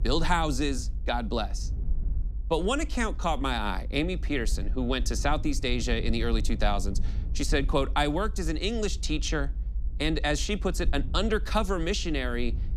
build houses, God bless. But one account caught my eye, Amy Peterson, who went to Southeast Asia in the early 2000s. She said, "Quote, I worked as an English teacher and as she puts it an undercover missionary